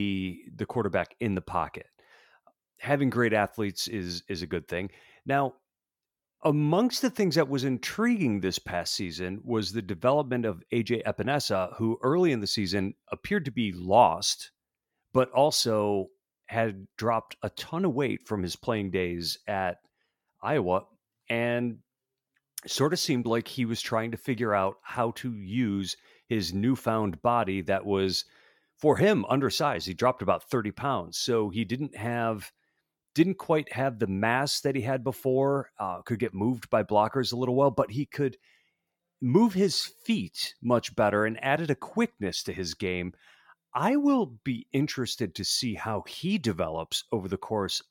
the quarterback in the pocket. Having great athletes is is a good thing. Now, amongst the things that was intriguing this past season was the development of AJ Epenesa who early in the season appeared to be lost but also had dropped a ton of weight from his playing days at Iowa and sort of seemed like he was trying to figure out how to use his newfound body that was for him undersized. He dropped about 30 pounds. So he didn't have, didn't quite have the mass that he had before, uh, could get moved by blockers a little well, but he could move his feet much better and added a quickness to his game. I will be interested to see how he develops over the course